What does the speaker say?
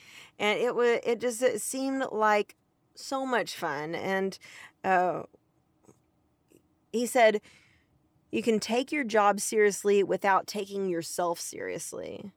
and it was it just it seemed like so much fun. And uh, he said, "You can take your job seriously without taking yourself seriously."